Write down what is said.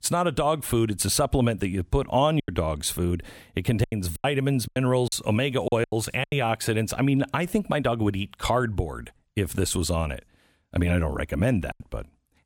it's not a dog food it's a supplement that you put on your dog's food it contains vitamins minerals omega oils antioxidants i mean i think my dog would eat cardboard if this was on it i mean i don't recommend that but